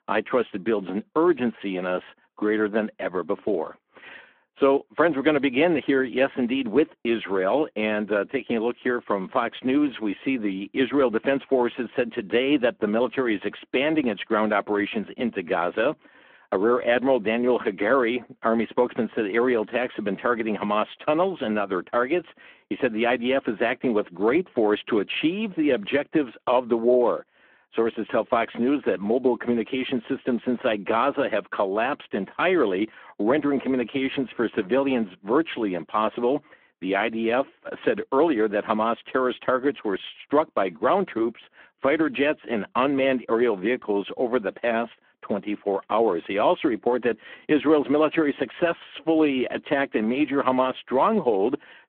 I trust it builds an urgency in us greater than ever before. So, friends, we're going to begin here. Yes, indeed, with Israel. And uh, taking a look here from Fox News, we see the Israel Defense Forces said today that the military is expanding its ground operations into Gaza. A rear Admiral Daniel Hagari, Army spokesman, said aerial attacks have been targeting Hamas tunnels and other targets. He said the IDF is acting with great force to achieve the objectives of the war. Sources tell Fox News that mobile communication systems inside Gaza have collapsed entirely, rendering communications for civilians virtually impossible. The IDF said earlier that Hamas terrorist targets were struck by ground troops, fighter jets, and unmanned aerial vehicles over the past 24 hours. He also reported that Israel's military successfully attacked a major Hamas stronghold